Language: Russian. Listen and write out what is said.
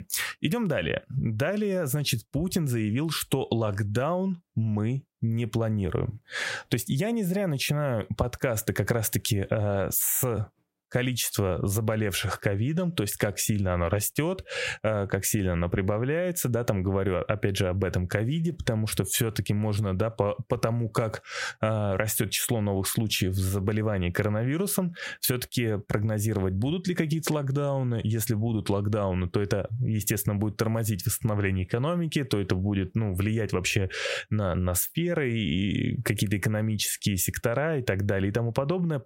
Идем далее. Далее, значит, Путин заявил, что локдаун мы не планируем. То есть я не зря начинаю подкасты как раз-таки э, с количество заболевших ковидом, то есть как сильно оно растет, как сильно оно прибавляется, да, там говорю опять же об этом ковиде, потому что все-таки можно, да, потому по как а, растет число новых случаев заболеваний коронавирусом, все-таки прогнозировать будут ли какие-то локдауны, если будут локдауны, то это, естественно, будет тормозить восстановление экономики, то это будет ну, влиять вообще на, на сферы и какие-то экономические сектора и так далее и тому подобное,